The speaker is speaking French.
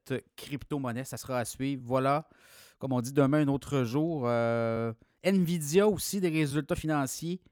crypto-monnaie. Ça sera à suivre. Voilà, comme on dit, demain, un autre jour... Euh, NVIDIA aussi des résultats financiers